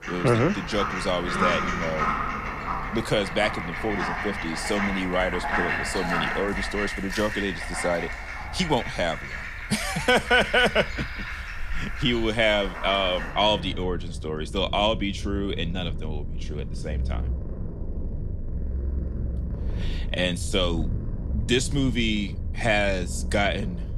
It was mm-hmm. like the joke was always that, you know, because back in the 40s and 50s, so many writers came up with so many origin stories for the Joker, they just decided he won't have one. he will have um, all of the origin stories they'll all be true and none of them will be true at the same time and so this movie has gotten